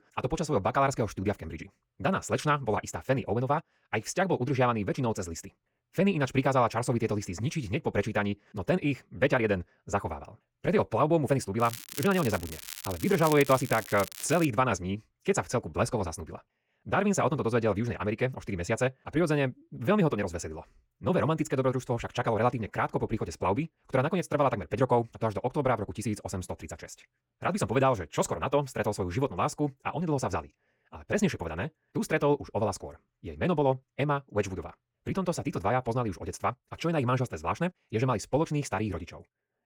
a to počas svojho bakalárskeho štúdia v Cambridge. Daná slečna bola istá Fanny Owenová a ich vzťah bol udržiavaný väčšinou cez listy. Fanny ináč prikázala Charlesovi tieto listy zničiť hneď po prečítaní, no ten ich, beťar jeden, zachovával. Pred jeho plavbou mu Fanny slúbila, že na neho nezabudne. Ale vydržalo jej to asi tak celých 12 dní, keď sa v celku bleskovo zasnúbila. Darwin sa o tomto dozvedel v Južnej Amerike o 4 mesiace a prirodzene veľmi ho to nerozveselilo. Nové romantické dobrodružstvo však čakalo relatívne krátko po príchode z plavby, ktorá nakoniec trvala takmer 5 rokov, a to až do októbra v roku 1836. Rád by som povedal, že čo skoro na to, stretol svoju životnú lásku a onedlho sa vzali. Ale presnejšie povedané, tu stretol už oveľa skôr. Jej meno bolo Emma Wedgwoodová. Pri tomto sa títo dvaja poznali už od detstva a čo je na ich manželstve zvláštne, je, že mali spoločných starých rodičov.